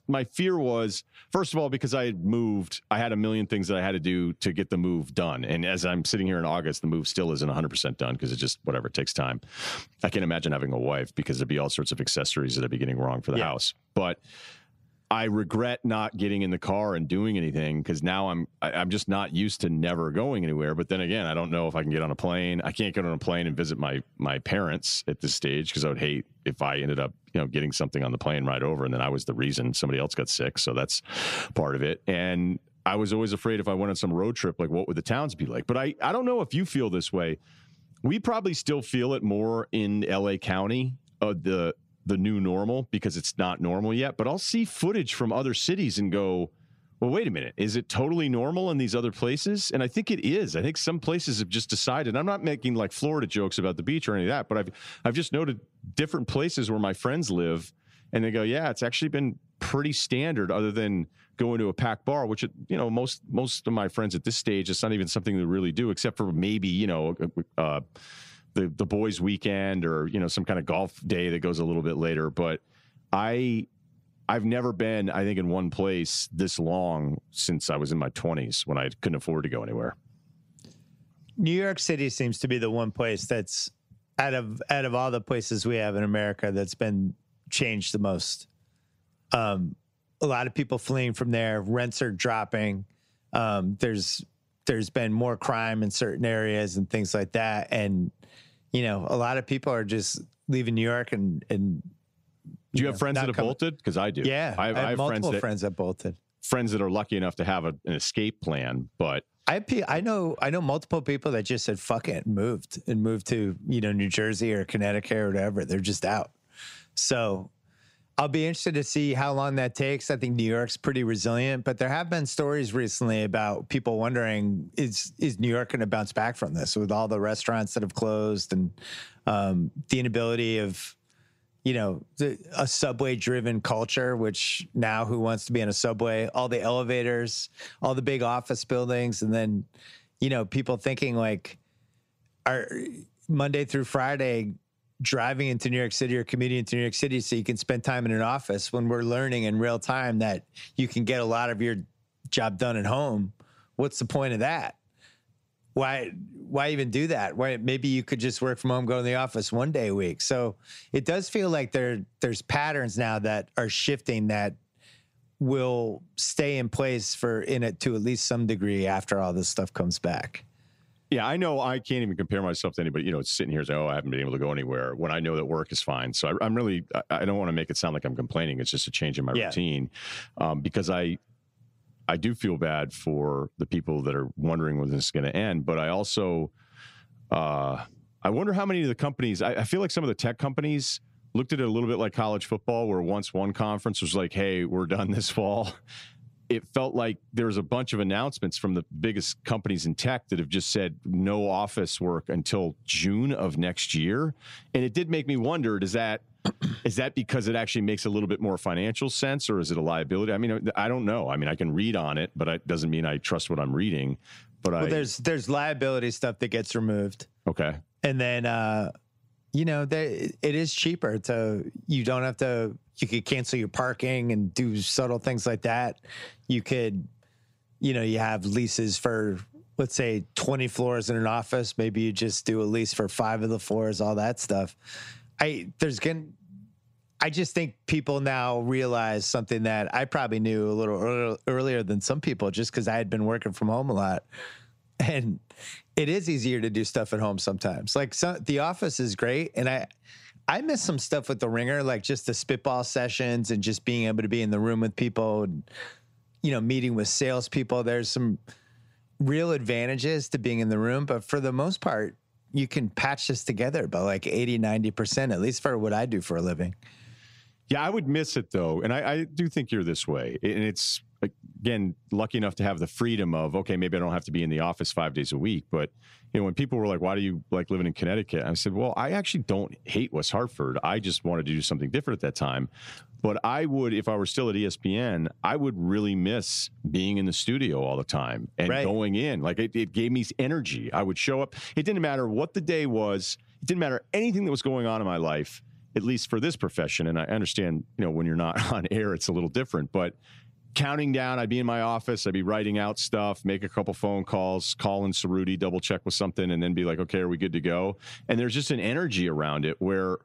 my fear was first of all because i had moved i had a million things that i had to do to get the move done and as i'm sitting here in august the move still isn't 100% done because it just whatever it takes time i can't imagine having a wife because there'd be all sorts of accessories that'd i be getting wrong for the yeah. house but i regret not getting in the car and doing anything because now i'm i'm just not used to never going anywhere but then again i don't know if i can get on a plane i can't get on a plane and visit my my parents at this stage because i would hate if I ended up you know getting something on the plane right over, and then I was the reason somebody else got sick, so that's part of it and I was always afraid if I went on some road trip, like what would the towns be like but i I don't know if you feel this way. We probably still feel it more in l a county uh the the new normal because it's not normal yet, but I'll see footage from other cities and go, "Well, wait a minute, is it totally normal in these other places and I think it is. I think some places have just decided I'm not making like Florida jokes about the beach or any of that, but i've I've just noted different places where my friends live and they go yeah it's actually been pretty standard other than going to a packed bar which you know most most of my friends at this stage it's not even something they really do except for maybe you know uh the the boys weekend or you know some kind of golf day that goes a little bit later but i i've never been i think in one place this long since i was in my 20s when i couldn't afford to go anywhere new york city seems to be the one place that's out of out of all the places we have in America that's been changed the most um a lot of people fleeing from there rents are dropping um there's there's been more crime in certain areas and things like that and you know a lot of people are just leaving new york and and do you, you have know, friends that have bolted cuz i do yeah i have, I have, I have multiple friends, that, friends that bolted friends that are lucky enough to have a, an escape plan but I have pe- I know I know multiple people that just said fuck it, moved and moved to, you know, New Jersey or Connecticut or whatever. They're just out. So, I'll be interested to see how long that takes. I think New York's pretty resilient, but there have been stories recently about people wondering is is New York going to bounce back from this with all the restaurants that have closed and um the inability of you know, the, a subway driven culture, which now who wants to be in a subway? All the elevators, all the big office buildings. And then, you know, people thinking like, are Monday through Friday driving into New York City or commuting to New York City so you can spend time in an office when we're learning in real time that you can get a lot of your job done at home. What's the point of that? Why? why even do that? Why? Maybe you could just work from home, go to the office one day a week. So it does feel like there there's patterns now that are shifting that will stay in place for in it to at least some degree after all this stuff comes back. Yeah. I know I can't even compare myself to anybody, you know, sitting here saying, Oh, I haven't been able to go anywhere when I know that work is fine. So I, I'm really, I, I don't want to make it sound like I'm complaining. It's just a change in my yeah. routine um, because I, I do feel bad for the people that are wondering when this is going to end, but I also uh I wonder how many of the companies I, I feel like some of the tech companies looked at it a little bit like college football, where once one conference was like, hey, we're done this fall. It felt like there was a bunch of announcements from the biggest companies in tech that have just said no office work until June of next year. And it did make me wonder, does that is that because it actually makes a little bit more financial sense or is it a liability i mean i don't know i mean I can read on it, but it doesn't mean I trust what i'm reading but well, I... there's there's liability stuff that gets removed okay and then uh you know there it is cheaper to, you don't have to you could cancel your parking and do subtle things like that you could you know you have leases for let's say twenty floors in an office maybe you just do a lease for five of the floors all that stuff i there's gen I just think people now realize something that I probably knew a little earlier than some people just because I had been working from home a lot and it is easier to do stuff at home sometimes. Like some, the office is great. And I, I miss some stuff with the ringer, like just the spitball sessions and just being able to be in the room with people, and you know, meeting with salespeople. There's some real advantages to being in the room, but for the most part, you can patch this together, but like 80, 90%, at least for what I do for a living. Yeah, i would miss it though and I, I do think you're this way and it's like, again lucky enough to have the freedom of okay maybe i don't have to be in the office five days a week but you know when people were like why do you like living in connecticut i said well i actually don't hate west hartford i just wanted to do something different at that time but i would if i were still at espn i would really miss being in the studio all the time and right. going in like it, it gave me energy i would show up it didn't matter what the day was it didn't matter anything that was going on in my life at least for this profession. And I understand, you know, when you're not on air, it's a little different, but counting down, I'd be in my office, I'd be writing out stuff, make a couple phone calls, call in Saruti, double check with something, and then be like, okay, are we good to go? And there's just an energy around it where